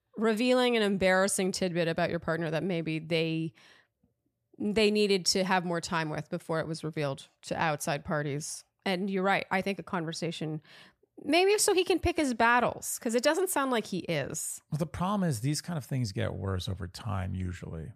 revealing an embarrassing tidbit about your partner that maybe they they needed to have more time with before it was revealed to outside parties. And you're right. I think a conversation, maybe, so he can pick his battles, because it doesn't sound like he is. Well, the problem is these kind of things get worse over time, usually.